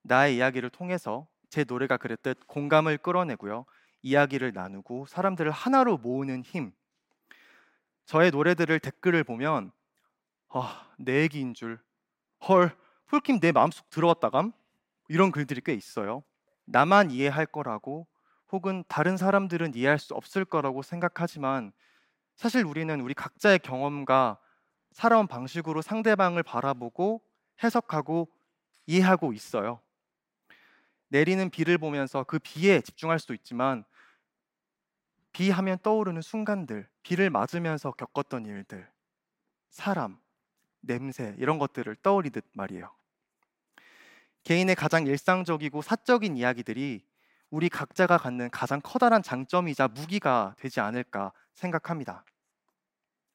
나의 이야기를 통해서 제 노래가 그랬듯 공감을 끌어내고요, 이야기를 나누고 사람들을 하나로 모으는 힘. 저의 노래들을 댓글을 보면, 아내 어, 얘기인 줄, 헐훌킴내 마음속 들어왔다 감. 이런 글들이 꽤 있어요. 나만 이해할 거라고. 혹은 다른 사람들은 이해할 수 없을 거라고 생각하지만 사실 우리는 우리 각자의 경험과 살아온 방식으로 상대방을 바라보고 해석하고 이해하고 있어요. 내리는 비를 보면서 그 비에 집중할 수도 있지만 비 하면 떠오르는 순간들, 비를 맞으면서 겪었던 일들, 사람, 냄새 이런 것들을 떠올리듯 말이에요. 개인의 가장 일상적이고 사적인 이야기들이 우리 각자가 갖는 가장 커다란 장점이자 무기가 되지 않을까 생각합니다.